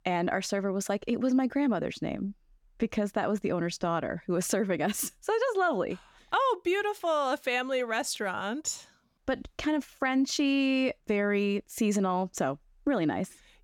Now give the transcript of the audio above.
And our server was like, "It was my grandmother's name." Because that was the owner's daughter who was serving us, so it was just lovely. oh, beautiful, a family restaurant, but kind of Frenchy, very seasonal. so really nice,